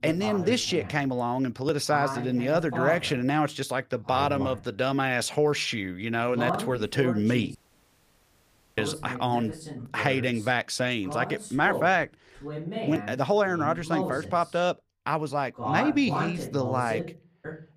And then this shit came along and politicized it in the other direction and now it's just like the bottom of the dumbass horseshoe, you know, and that's where the two meet. Is on hating vaccines. Like it, matter of fact, when the whole Aaron Rodgers thing first popped up, I was like, maybe he's the like